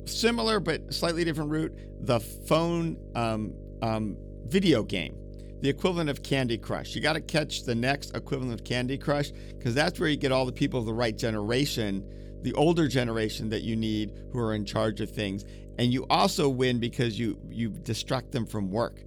similar but slightly different route the phone um, um, video game, the equivalent of Candy Crush. You got to catch the next equivalent of Candy Crush because that's where you get all the people of the right generation. The older generation that you need who are in charge of things. And you also win because you, you distract them from work